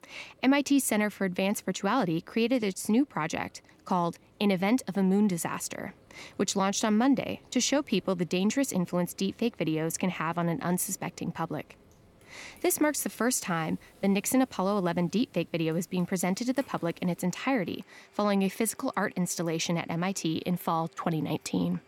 MIT Center for Advanced Virtuality created its new project called "An Event of a Moon Disaster" which launched on Monday to show people the dangerous influence deepfake videos can have on an unsuspecting public this marks the first time the Nixon Apollo 11 deepfake video is being presented to the public in its entirety following a physical art installation at MIT in fall 2019